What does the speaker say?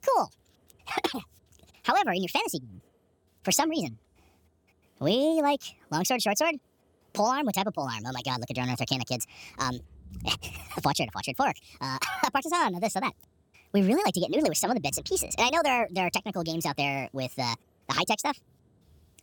Cool. However, in your fantasy, for some reason, we like long sword, short sword, pole arm. What type of pole arm? Oh my God! Look at your own earth Arcana, kids. Um, a falchard, a fortuit fork, uh, a partisan, this or that. We really like to get noodly with some of the bits and pieces. And I know there are there are technical games out there with uh, the high tech stuff.